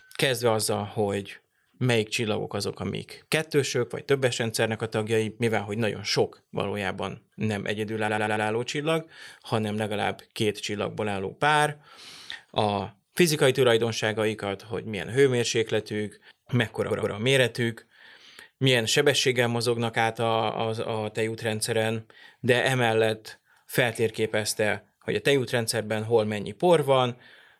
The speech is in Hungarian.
kezdve azzal, hogy melyik csillagok azok, amik kettősök vagy többes rendszernek a tagjai, mivel hogy nagyon sok valójában nem egyedülálló csillag, hanem legalább két csillagból álló pár, a fizikai tulajdonságaikat, hogy milyen a hőmérsékletük, mekkora a méretük, milyen sebességgel mozognak át a, a, a tejútrendszeren, de emellett feltérképezte, hogy a tejútrendszerben hol mennyi por van,